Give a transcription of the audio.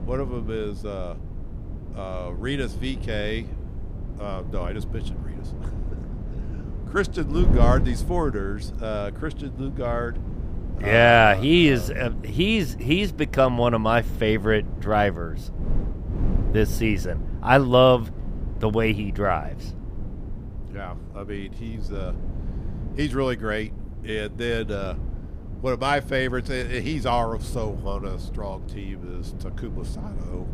Uh, one of them is uh, uh, Renus VK. Uh, no, I just bitched Renus. Christian Lugard. These forders, Christian uh, Lugard. Uh, yeah, he uh, is, uh, uh, He's he's become one of my favorite drivers this season. I love the way he drives. Yeah, I mean, he's uh, he's really great. And then uh, one of my favorites, and he's also on a strong team, is Takuma Sato,